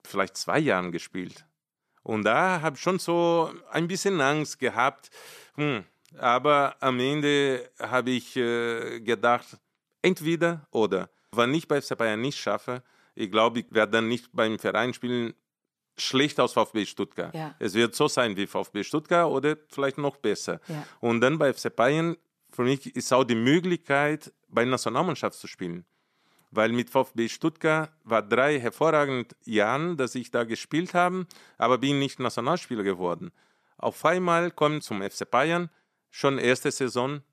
vielleicht zwei Jahren gespielt. Und da habe ich schon so ein bisschen Angst gehabt, hm, aber am Ende habe ich gedacht entweder oder wenn ich bei FC Bayern nicht schaffe ich glaube ich werde dann nicht beim Verein spielen schlecht aus VfB Stuttgart. Ja. Es wird so sein wie VfB Stuttgart oder vielleicht noch besser. Ja. Und dann bei FC Bayern für mich ist auch die Möglichkeit bei der Nationalmannschaft zu spielen, weil mit VfB Stuttgart war drei hervorragend Jahre, dass ich da gespielt habe, aber bin nicht Nationalspieler geworden. Auf einmal kommen zum FC Bayern schon erste Saison